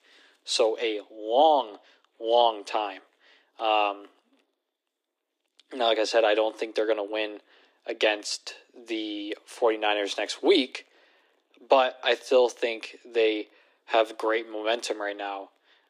So, a long, long time um now like i said i don't think they're gonna win against the 49ers next week but i still think they have great momentum right now